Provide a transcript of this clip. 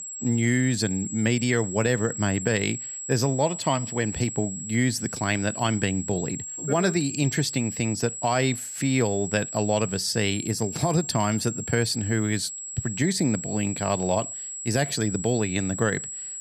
news and media whatever it may be, there's a lot of times when people use the claim that I'm being bullied. One of the interesting things that I feel that a lot of us see is a lot of times that the person who is producing the bullying card a lot is actually the bully in the group.